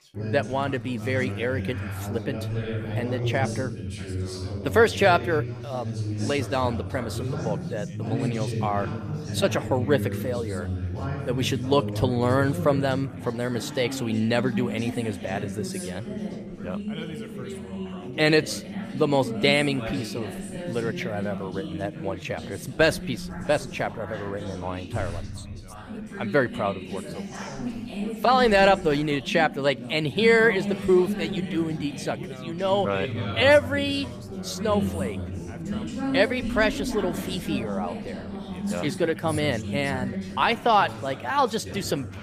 that wanted to be very arrogant and flippant in that chapter. The first chapter um, lays down the premise of the book that the millennials are such a horrific failure that we should look to learn from them from their mistakes so we never do anything as bad as this again, yeah and it's the most damning piece of literature i've ever written that one chapter it's the best piece best chapter i've ever written in my entire life it's it's it, i'm very proud of the work so far following that up though you need a chapter like and here is the proof that you do indeed suck because you know right. every snowflake every precious little fifi you're out there yeah. is going to come in and i thought like i'll just do some